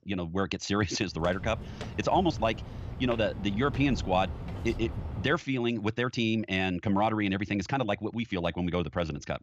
you know, where it gets serious is the Ryder Cup. It's almost like, you know, the the European squad, it it their feeling with their team and camaraderie and everything is kinda like what we feel like when we go to the President's Cup.